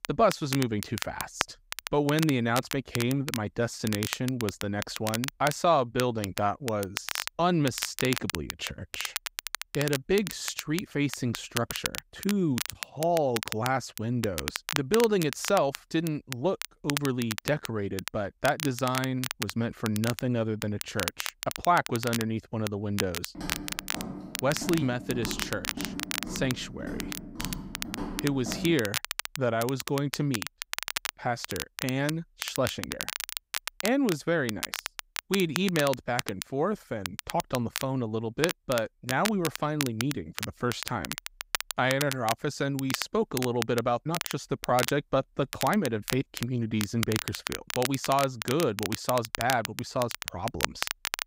The bus was moving too fast. But when the announcement came that my destination was the next one, I saw a building that was unmistakably a church. It had a big street facing structure, two tall glass windows. The building itself didn't look Overly decorated, but that design was meant for nothing other than a church. A plaque was underneath one of the windows. Wesley Methodist Church Sanctuary. It was here that I was going to meet Pastor Anne Schlesinger. Anne was very nice. We had emailed back and forth and talked on the phone a little bit, but now we were finally meeting for the first time. I entered her office and we spoke a little bit about not just the project but the climate of faith communities in Bakersfield. What we saw as good, what we saw as bad, what we saw as problems.